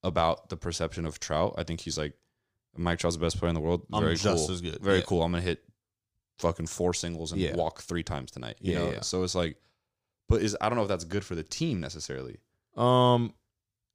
about the perception of Trout. I think he's like Mike Trout's the best player in the world. Very I'm just cool. As good. Very yeah. cool. I'm gonna hit fucking four singles and yeah. walk three times tonight. You yeah, know? yeah. So it's like, but is I don't know if that's good for the team necessarily, um